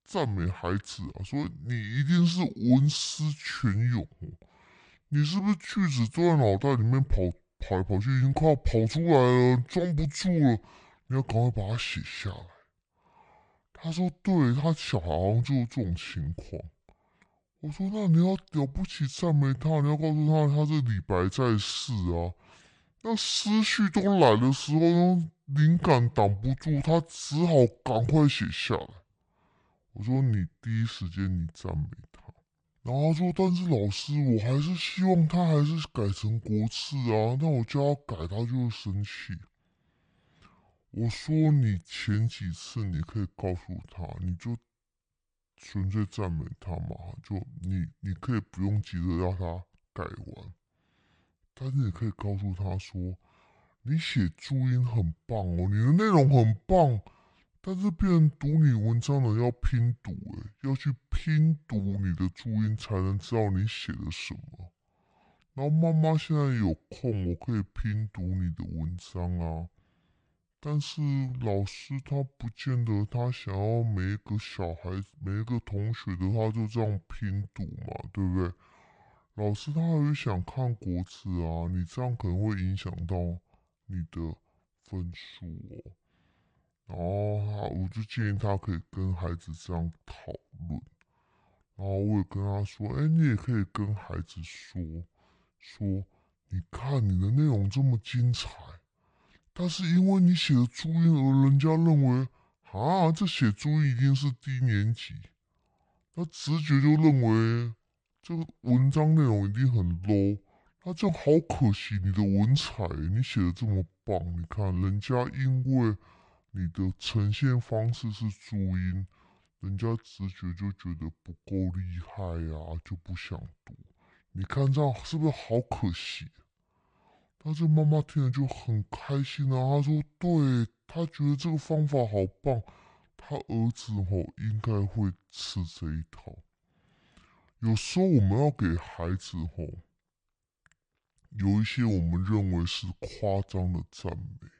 赞美孩子啊？说你一定是文思泉涌，你是不是句子都在脑袋里面跑跑来跑去，已经快要跑出来了，装不住了？你要赶快把它写下来。他说：“对，他小孩好像就是这种情况。”我说：“那你要了不起赞美他，你要告诉他他是李白在世啊，那思绪都来的时候，灵感挡不住，他只好赶快写下来。”我说：“你第一时间你赞美他。”然后说：“但是老师，我还是希望他还是改成国字啊，那我叫他改，他就会生气。”我说你前几次你可以告诉他，你就纯粹赞美他嘛，就你你可以不用急着让他改完，但是你可以告诉他说，你写注音很棒哦，你的内容很棒，但是别人读你文章的要拼读诶，要去拼读你的注音才能知道你写的什么。然后妈妈现在有空，我可以拼读你的文章啊。但是老师他不见得他想要每一个小孩每一个同学的话就这样拼读嘛，对不对？老师他有想看国字啊，你这样可能会影响到你的分数哦。然后他，我就建议他可以跟孩子这样讨论。然后我也跟他说：“哎，你也可以跟孩子说说，你看你的内容这么精彩，但是因为你写的注音，而人家认为啊，这写注音一定是低年级，那直觉就认为这个文章内容一定很 low，那就好可惜，你的文采你写的这么棒，你看人家因为你的呈现方式是注音，人家直觉就觉得不够厉害啊，就不想读。你看这样是不是好可惜？”那这妈妈听了就很开心啊，她说：“对，她觉得这个方法好棒，她儿子吼、哦、应该会吃这一套。有时候我们要给孩子吼、哦，有一些我们认为是夸张的赞美